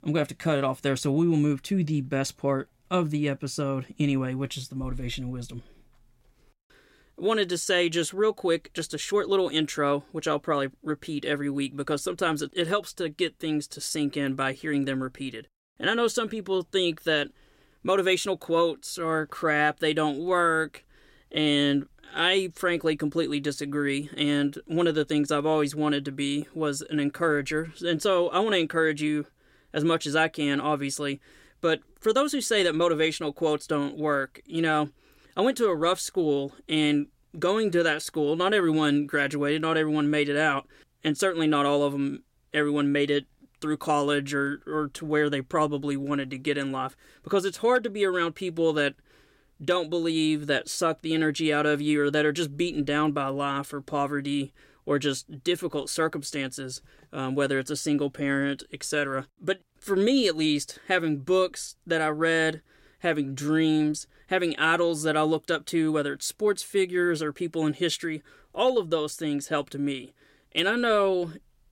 going to have to cut it off there. So we will move to the best part of the episode anyway, which is the motivation and wisdom. I wanted to say just real quick, just a short little intro, which I'll probably repeat every week because sometimes it helps to get things to sink in by hearing them repeated. And I know some people think that Motivational quotes are crap. They don't work. And I frankly completely disagree. And one of the things I've always wanted to be was an encourager. And so I want to encourage you as much as I can, obviously. But for those who say that motivational quotes don't work, you know, I went to a rough school and going to that school, not everyone graduated, not everyone made it out. And certainly not all of them, everyone made it through college, or, or to where they probably wanted to get in life. Because it's hard to be around people that don't believe, that suck the energy out of you, or that are just beaten down by life, or poverty, or just difficult circumstances, um, whether it's a single parent, etc. But for me, at least, having books that I read, having dreams, having idols that I looked up to, whether it's sports figures or people in history, all of those things helped me. And I know...